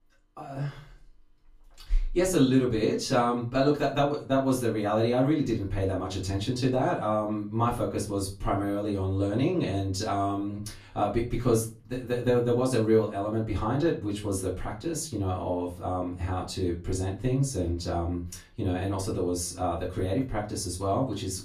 uh Yes, a little bit, um, but look that, that, that was the reality I really didn 't pay that much attention to that. Um, my focus was primarily on learning and um, uh, be, because th- th- there was a real element behind it, which was the practice you know of um, how to present things and um, you know, and also there was uh, the creative practice as well, which is